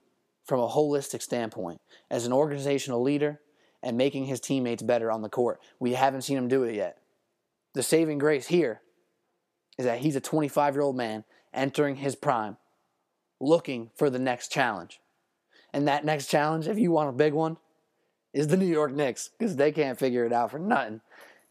from a holistic standpoint as an organizational leader and making his teammates better on the court. We haven't seen him do it yet. The saving grace here is that he's a 25 year old man entering his prime looking for the next challenge. And that next challenge, if you want a big one, is the New York Knicks because they can't figure it out for nothing.